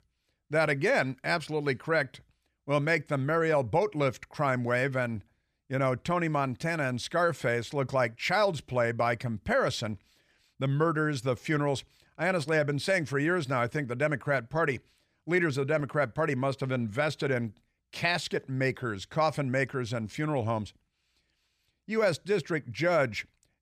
that, again, absolutely correct. Will make the Marielle Boatlift crime wave and you know Tony Montana and Scarface look like child's play by comparison. The murders, the funerals. I honestly have been saying for years now. I think the Democrat Party leaders of the Democrat Party must have invested in casket makers, coffin makers, and funeral homes. U.S. District Judge